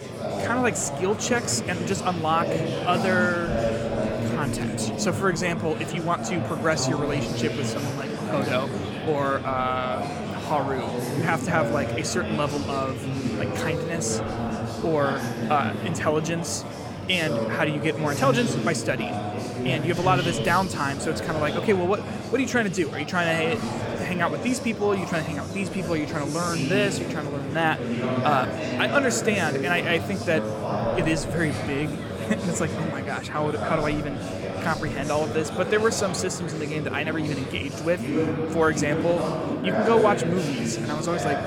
kind of like skill checks and just unlock other. Content. So, for example, if you want to progress your relationship with someone like Makoto or um, Haru, you have to have like a certain level of like kindness or uh, intelligence. And how do you get more intelligence? By studying. And you have a lot of this downtime, so it's kind of like, okay, well, what what are you trying to do? Are you trying to ha- hang out with these people? Are you trying to hang out with these people? Are you trying to learn this? Are you trying to learn that? Um, I understand, and I, I think that it is very big and it's like oh my gosh how, would, how do i even comprehend all of this but there were some systems in the game that i never even engaged with for example you can go watch movies and i was always like